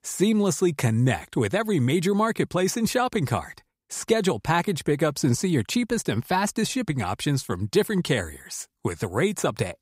seamlessly connect with every major marketplace and shopping cart. Schedule package pickups and see your cheapest and fastest shipping options from different carriers, with rates up to